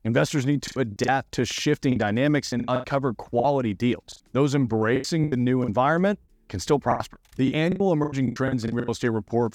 Investors need to adapt to shifting dynamics and uncover quality deals. Those embracing the new environment, can still prosper. The annual Emerging Trends in Real Estate report